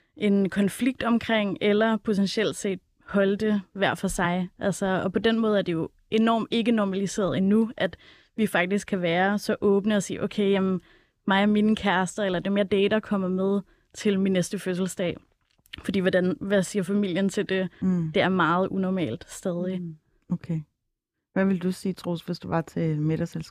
en konflikt omkring, eller potentielt set holde det hver for sig. Altså, og på den måde er det jo enormt ikke normaliseret endnu, at vi faktisk kan være så åbne og sige, okay, jamen, mig og mine kærester, eller det mere jeg dater, kommer med til min næste fødselsdag. Fordi hvordan, hvad siger familien til det? Mm. Det er meget unormalt stadig. Mm. Okay. Hvad ville du sige, trods hvis du var til et